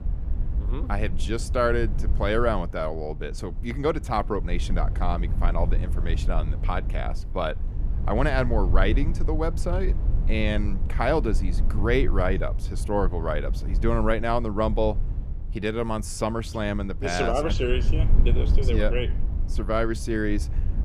i have just started to play around with that a little bit so you can go to top you can find all the information on the podcast but i want to add more writing to the website and kyle does these great write-ups historical write-ups he's doing them right now in the rumble he did them on summerslam in the past the survivor I... series yeah he did those too they yep. were great survivor series